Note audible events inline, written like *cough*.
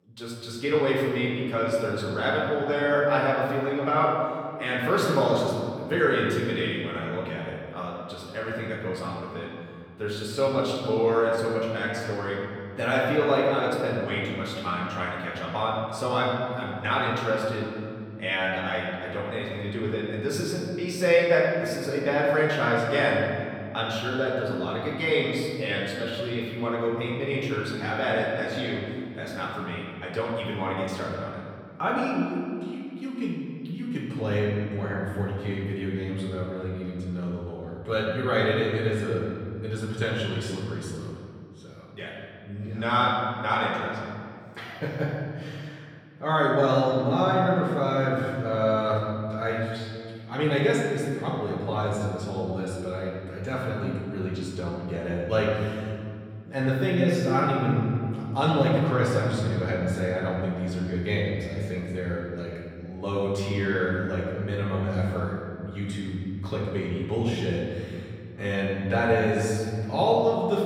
just, just get away from me because there's a rabbit hole there I have a feeling about. And first of all, it's just very intimidating when I look at it. Uh, just everything that goes on with it. There's just so much lore and so much backstory that I feel like I would spend way too much time trying to catch up on. So I'm I'm not interested and I, I don't want anything to do with it. And this isn't me saying that this is a bad franchise. Again, I'm sure that there's a lot of good games, and especially if you want to go paint miniatures, have at it. That's you. That's not for me. I don't even want to get started on it. I mean, you, you you could you could play Warhammer 40K video games without really needing to know the lore, but you're right it it is a it is a potentially slippery slope. So. Yeah. yeah. Not not interested. *laughs* All right, well, my number 5 uh, I I mean, I guess this probably applies to this whole list, but I I definitely really just don't get it. Like and the thing is, is I don't even, unlike Chris, I'm just going to go ahead and say I don't think these are good games. I think they're like low tier, like minimum effort YouTube clickbaity bullshit. Mm. And that is all of the